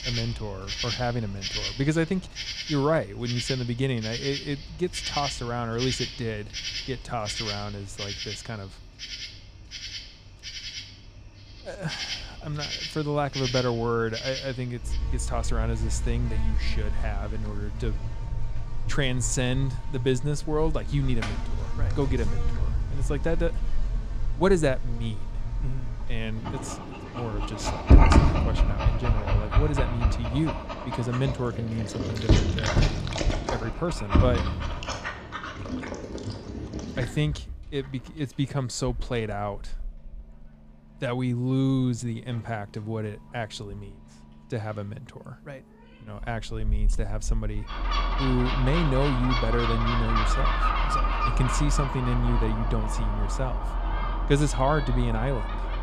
a mentor or having a mentor. Because I think you're right when you said in the beginning, I, it, it gets tossed around, or at least it did get tossed around as like this kind of. Uh, I'm not, for the lack of a better word, I, I think it's, it gets tossed around as this thing that you should have in order to transcend the business world. Like you need a mentor, right? Go get a mentor, and it's like that. What does that mean? Mm-hmm. And it's it's more of just like tossing that question out in general. Like, what does that mean to you? Because a mentor can mean something different to every right. every person. But I think it it's become so played out that we lose the impact of what it actually means to have a mentor. Right. You know, actually means to have somebody who may know you better than you know yourself. Exactly. And can see something in you that you don't see in yourself. Because mm-hmm. it's hard to be an island